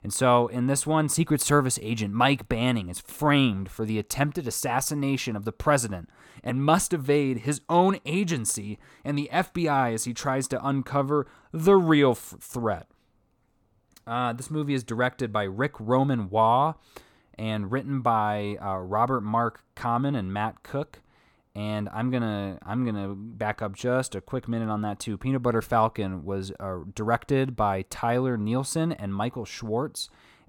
And so, in this one, Secret Service agent Mike Banning is framed for the attempted assassination of the president and must evade his own agency and the FBI as he tries to uncover the real f- threat. Uh, this movie is directed by Rick Roman Waugh and written by uh, Robert Mark Common and Matt Cook. And I'm gonna I'm gonna back up just a quick minute on that too. Peanut Butter Falcon was uh, directed by Tyler Nielsen and Michael Schwartz,